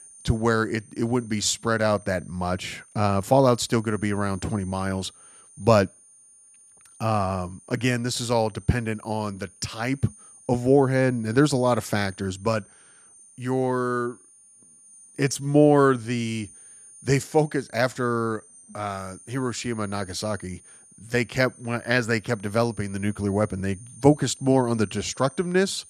to where it, it wouldn't be spread out that much uh, fallout's still going to be around 20 miles but um, again this is all dependent on the type of warhead and there's a lot of factors but your it's more the they focus after uh, hiroshima and nagasaki they kept, as they kept developing the nuclear weapon, they focused more on the destructiveness